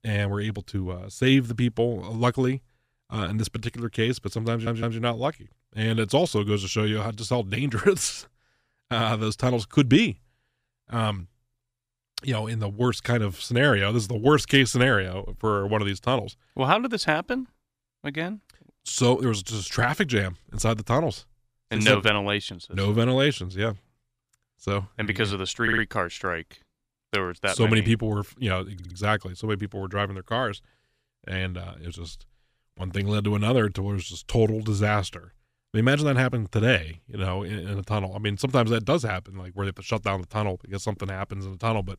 and were able to, uh, save the people uh, luckily, uh, in this particular case, but sometimes you're not lucky. And it's also goes to show you how just how dangerous, uh, how those titles could be. Um, you know, in the worst kind of scenario, this is the worst case scenario for one of these tunnels. Well, how did this happen again? So there was just a traffic jam inside the tunnels, and Instead, no ventilations. No is. ventilations. Yeah. So and yeah, because yeah. of the streetcar strike, there was that. So many. many people were, you know, exactly. So many people were driving their cars, and uh, it was just one thing led to another. To where it was just total disaster. I mean, imagine that happened today. You know, in, in a tunnel. I mean, sometimes that does happen. Like where they have to shut down the tunnel because something happens in the tunnel,